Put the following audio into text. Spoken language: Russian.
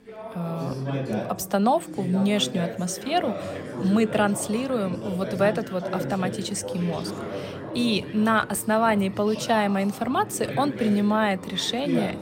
обстановку внешнюю атмосферу мы транслируем вот в этот вот автоматический мозг и на основании получаемой информации он принимает решение